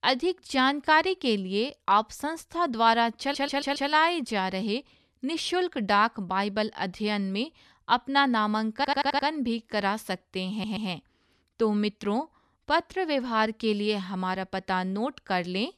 अधिक जानकारी के लिए आप संस्था द्वारा चलाए जा रहे निशुल्क डाक बाइबल अध्ययन में अपना नामांकन भी करा सकते हैं तो मित्रों पत्र व्यवहार के लिए हमारा पता नोट कर लें